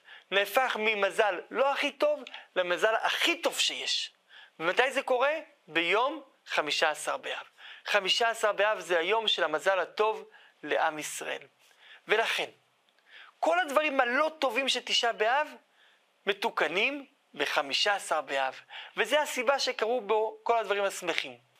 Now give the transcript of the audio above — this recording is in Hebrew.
נהפך ממזל לא הכי טוב למזל הכי טוב שיש. ומתי זה קורה? ביום חמישה עשר באב. חמישה עשר באב זה היום של המזל הטוב לעם ישראל. ולכן, כל הדברים הלא טובים של תשעה באב מתוקנים בחמישה עשר באב. וזו הסיבה שקרו בו כל הדברים הסמכים.